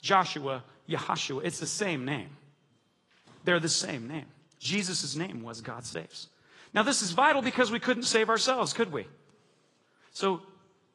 Joshua, Yahshua, it's the same name. They're the same name. Jesus' name was God Saves. Now, this is vital because we couldn't save ourselves, could we? So,